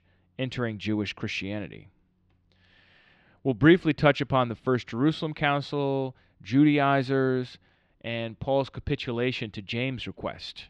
entering jewish christianity. we'll briefly touch upon the first jerusalem council judaizers and paul's capitulation to james' request